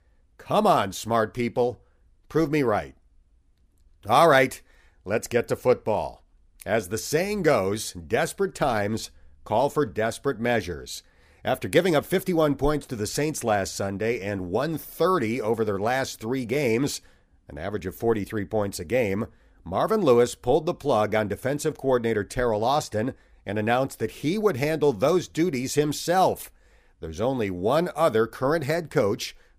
Come on, smart people, prove me right. All right, let's get to football. As the saying goes, desperate times call for desperate measures. After giving up 51 points to the Saints last Sunday and 130 over their last three games, an average of 43 points a game, Marvin Lewis pulled the plug on defensive coordinator Terrell Austin and announced that he would handle those duties himself there's only one other current head coach